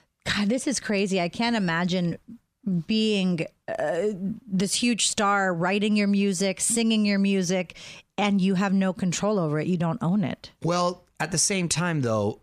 God, this is crazy. I can't imagine being uh, this huge star writing your music, singing your music. And you have no control over it. You don't own it. Well, at the same time, though,